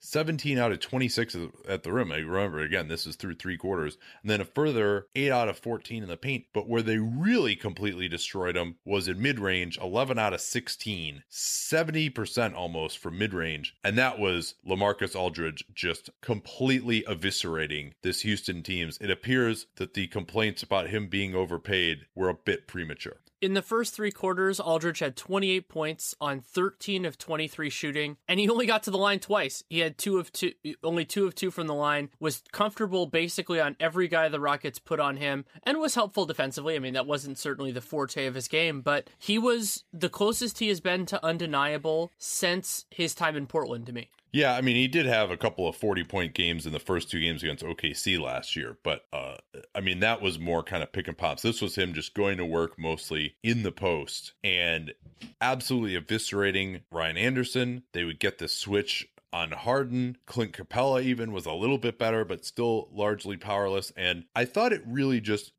17 out of 26 at the rim. I remember again, this is through three quarters. And then a further 8 out of 14 in the paint. But where they really completely destroyed him was in mid range 11 out of 16, 70% almost for mid range. And that was Lamarcus Aldridge just completely eviscerating this Houston teams It appears that the complaints about him being overpaid were a bit premature. In the first 3 quarters Aldridge had 28 points on 13 of 23 shooting and he only got to the line twice. He had 2 of 2 only 2 of 2 from the line was comfortable basically on every guy the Rockets put on him and was helpful defensively. I mean that wasn't certainly the forte of his game, but he was the closest he has been to undeniable since his time in Portland to me. Yeah, I mean, he did have a couple of 40 point games in the first two games against OKC last year, but uh I mean, that was more kind of pick and pops. This was him just going to work mostly in the post and absolutely eviscerating Ryan Anderson. They would get the switch. On Harden, Clint Capella even was a little bit better, but still largely powerless. And I thought it really just